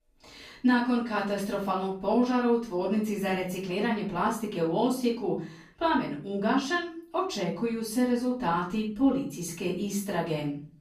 Nakon katastrofalnog požara u tvornici za recikliranje plastike u Osijeku, plamen ugašen, očekuju se rezultati policijske istrage.